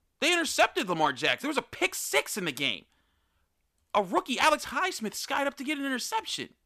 They intercepted Lamar Jackson. There was a pick six in the game. A rookie Alex Highsmith skied up to get an interception.